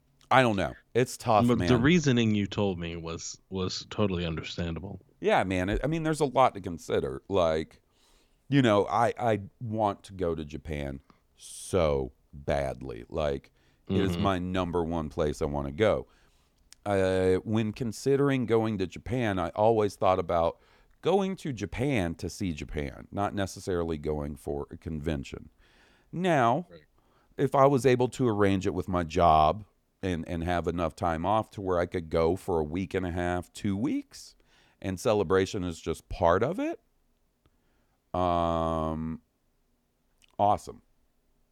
I don't know it's tough but man the reasoning you told me was was totally understandable yeah man it, I mean there's a lot to consider like you know I I want to go to Japan so badly like mm-hmm. it is my number one place I want to go. Uh, when considering going to Japan, I always thought about going to Japan to see Japan, not necessarily going for a convention. Now, right. if I was able to arrange it with my job and, and have enough time off to where I could go for a week and a half, two weeks, and celebration is just part of it, um, awesome.